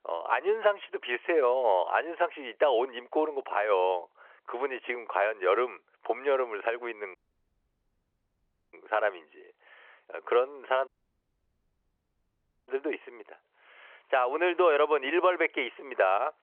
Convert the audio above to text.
어 안윤상 씨도 비슷해요 안윤상 씨 이따 옷 입고 오는 거 봐요 그분이 지금 과연 여름 봄여름을 살고 있는 사람인지 그런 사람들도 있습니다. 자 오늘도 여러분 일벌백개 있습니다.